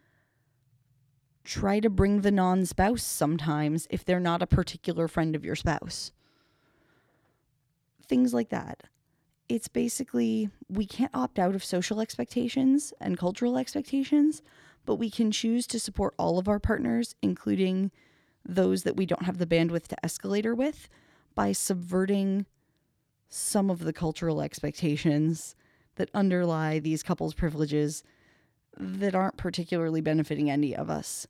try to bring the non spouse sometimes if they're not a particular friend of your spouse. Things like that. It's basically, we can't opt out of social expectations and cultural expectations, but we can choose to support all of our partners, including those that we don't have the bandwidth to escalator with, by subverting some of the cultural expectations that underlie these couples' privileges that aren't particularly benefiting any of us.